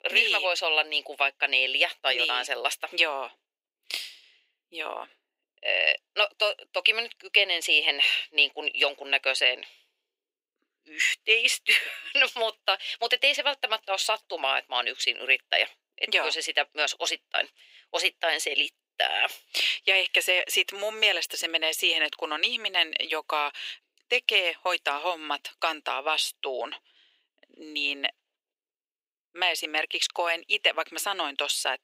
Ryhmä niin. voisi olla niin kuin vaikka neljä tai niin. jotain sellaista. Joo. Joo. Eh, no, to, toki mä nyt kykenen siihen niin kuin jonkunnäköiseen yhteistyöhön, mutta, mutta et ei se välttämättä ole sattumaa, että mä oon yksin yrittäjä. se sitä myös osittain, osittain selittää. Tää. Ja ehkä se sit mun mielestä se menee siihen, että kun on ihminen, joka tekee, hoitaa hommat, kantaa vastuun, niin mä esimerkiksi koen itse, vaikka mä sanoin tuossa,